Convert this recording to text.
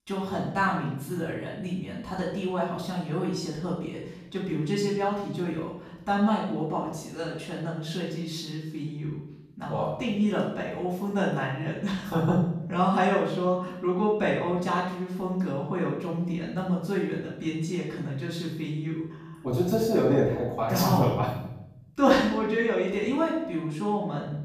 就很大名字的人里面，他的地位好像也有一些特别。就比如这些标题，就有丹麦国宝级的全能设计师 f i n o U，然后定义了北欧风的男人。然后还有说，如果北欧家居风格会有终点，那么最远的边界可能就是 f i n U。我觉得这是有点太夸张了吧？对，我觉得有一点，因为比如说我们